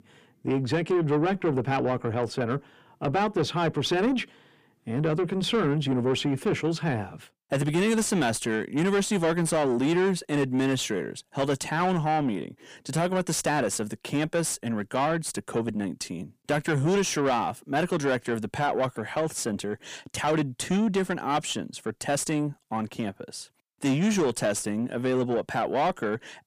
the executive director of the Pat Walker Health Center, about this high percentage and other concerns university officials have. At the beginning of the semester, University of Arkansas leaders and administrators held a town hall meeting to talk about the status of the campus in regards to COVID 19. Dr. Huda Sharaf, medical director of the Pat Walker Health Center, touted two different options for testing on campus the usual testing available at Pat Walker,